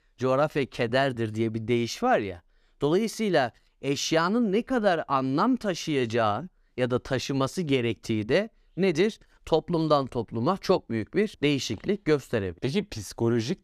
coğrafya kederdir diye bir deyiş var ya. Dolayısıyla eşyanın ne kadar anlam taşıyacağı ya da taşıması gerektiği de nedir? toplumdan topluma çok büyük bir değişiklik gösterebilir. Peki